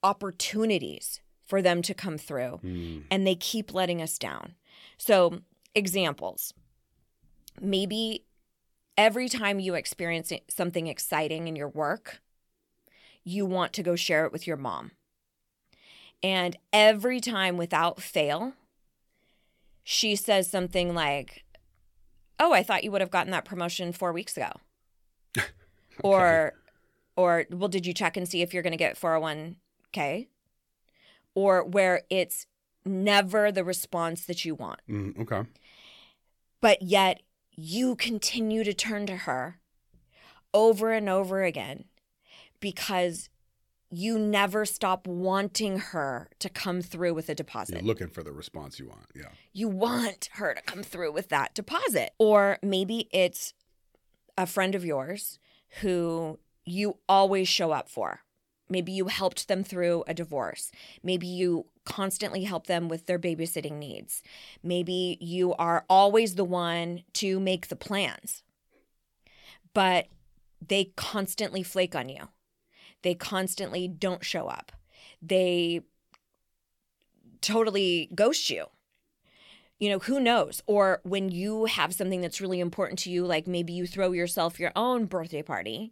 opportunities for them to come through mm. and they keep letting us down. So, examples. Maybe every time you experience something exciting in your work, you want to go share it with your mom. And every time without fail, she says something like, "Oh, I thought you would have gotten that promotion 4 weeks ago." okay. Or or "Well, did you check and see if you're going to get 401k?" Or where it's never the response that you want. Mm, okay. But yet you continue to turn to her over and over again because you never stop wanting her to come through with a deposit. You're looking for the response you want. Yeah. You want her to come through with that deposit. Or maybe it's a friend of yours who you always show up for. Maybe you helped them through a divorce. Maybe you constantly help them with their babysitting needs. Maybe you are always the one to make the plans, but they constantly flake on you. They constantly don't show up. They totally ghost you. You know, who knows? Or when you have something that's really important to you, like maybe you throw yourself your own birthday party